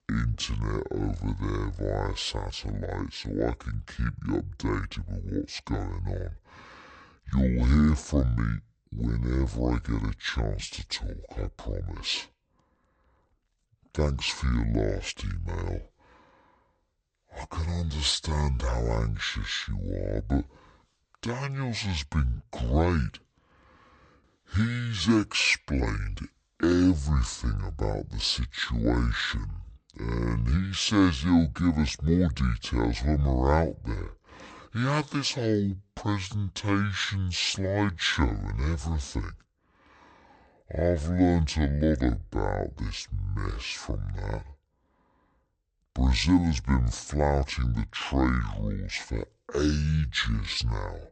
internet over there via satellite so I can keep you updated with what's going on. You'll hear from me whenever I get a chance to talk, I promise. Thanks for your last email. I can understand how anxious you are, but Daniels has been great. He's explained everything about the situation and he says he'll give us more details when we're out there. He had this whole presentation slideshow and everything. I've learnt a lot about this mess from that. Brazil has been flouting the trade rules for ages now.